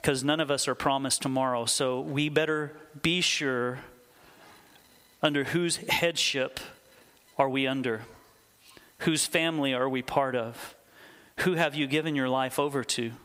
none of us are promised tomorrow. So we better be sure under whose headship are we under? Whose family are we part of? Who have you given your life over to?